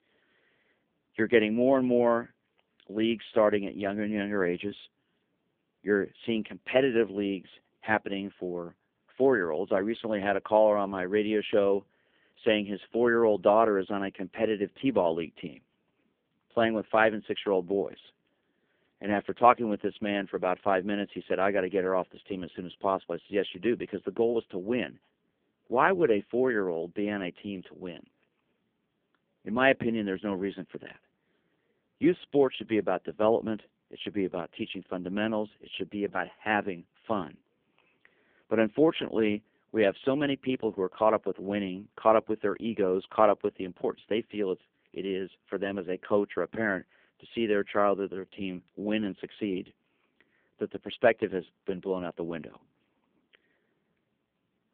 You're getting more and more leagues starting at younger and younger ages. You're seeing competitive leagues happening for four year olds. I recently had a caller on my radio show saying his four year old daughter is on a competitive T ball league team playing with five and six year old boys. And after talking with this man for about five minutes, he said, I got to get her off this team as soon as possible. I said, Yes, you do, because the goal was to win. Why would a four year old be on a team to win? In my opinion, there's no reason for that. Youth sports should be about development. It should be about teaching fundamentals. It should be about having fun. But unfortunately, we have so many people who are caught up with winning, caught up with their egos, caught up with the importance they feel it's, it is for them as a coach or a parent to see their child or their team win and succeed that the perspective has been blown out the window.